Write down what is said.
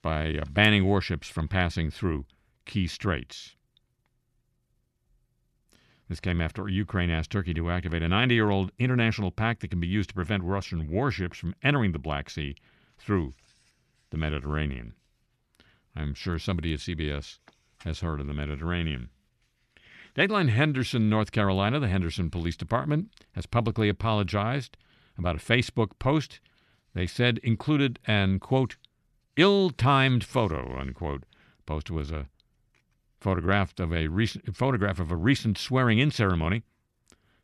by uh, banning warships from passing through key straits. This came after Ukraine asked Turkey to activate a 90-year-old international pact that can be used to prevent Russian warships from entering the Black Sea through the Mediterranean. I'm sure somebody at CBS has heard of the Mediterranean. Dateline Henderson, North Carolina. The Henderson Police Department has publicly apologized about a Facebook post. They said included an quote ill-timed photo unquote. The post was a photograph of a, recent, a photograph of a recent swearing-in ceremony